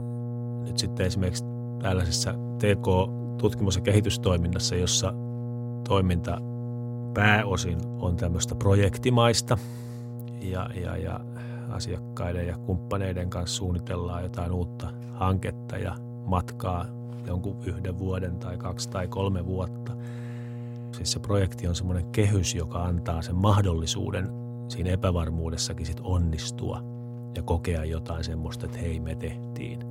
nyt sitten esimerkiksi tällaisessa TK-tutkimus- ja kehitystoiminnassa, jossa toiminta pääosin on tämmöistä projektimaista ja, ja, ja asiakkaiden ja kumppaneiden kanssa suunnitellaan jotain uutta hanketta ja matkaa jonkun yhden vuoden tai kaksi tai kolme vuotta, Siis se projekti on semmoinen kehys, joka antaa sen mahdollisuuden siinä epävarmuudessakin sit onnistua ja kokea jotain semmoista, että hei me tehtiin.